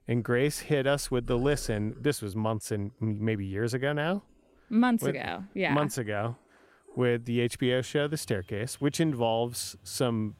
and grace hit us with the listen this was months and maybe years ago now months what, ago yeah months ago with the HBO show, The Staircase, which involves some